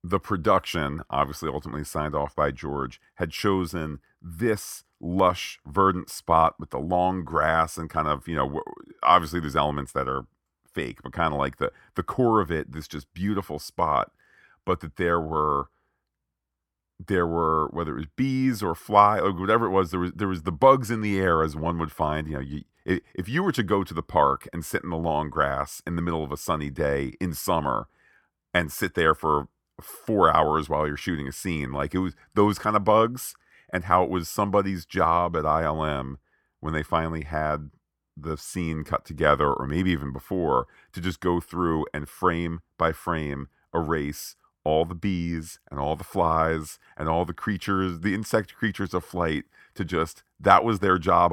the production, obviously ultimately signed off by George, had chosen this lush verdant spot with the long grass and kind of you know obviously there's elements that are fake but kind of like the the core of it this just beautiful spot but that there were there were whether it was bees or fly or whatever it was there was there was the bugs in the air as one would find you know you, if you were to go to the park and sit in the long grass in the middle of a sunny day in summer and sit there for 4 hours while you're shooting a scene like it was those kind of bugs And how it was somebody's job at ILM when they finally had the scene cut together, or maybe even before, to just go through and frame by frame erase all the bees and all the flies and all the creatures, the insect creatures of flight, to just that was their